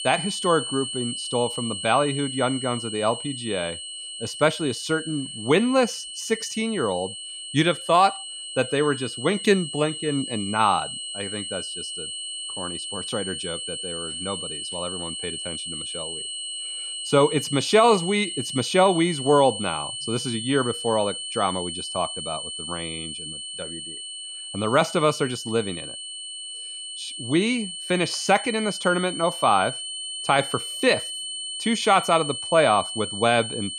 that historic grouping stole from the ballyhooed young guns of the LPGA, especially a certain winless 16 year old, you'd have thought. That they were just winking, blinking, and nod. I think that's just a corny sports writer joke that they were nobodies while everyone paid attention to Michelle Wee. So it's Michelle's we, it's Michelle Wee's world now. So this is a year before all the drama we just talked about with the range and the WD. And the rest of us are just living in it. We finished second in this tournament in 05, tied for fifth, two shots out of the playoff with Webb and